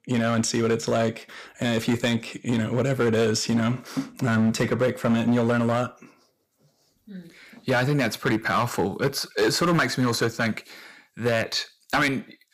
you know and see what it's like and if you think you know whatever it is you know um, take a break from it and you'll learn a lot yeah I think that's pretty powerful it's it sort of makes me also think that I mean